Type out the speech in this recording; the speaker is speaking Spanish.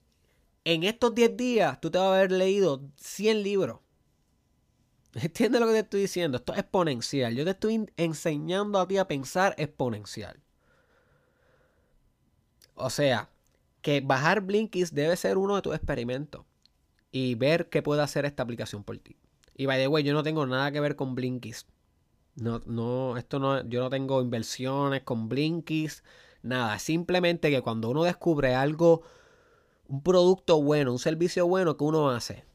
en estos 10 días tú te vas a haber leído 100 libros. ¿Entiendes lo que te estoy diciendo? Esto es exponencial. Yo te estoy enseñando a ti a pensar exponencial. O sea, que bajar blinkies debe ser uno de tus experimentos y ver qué puede hacer esta aplicación por ti. Y by the way, yo no tengo nada que ver con Blinkies No no esto no, yo no tengo inversiones con Blinkies nada. Simplemente que cuando uno descubre algo, un producto bueno, un servicio bueno que uno hace,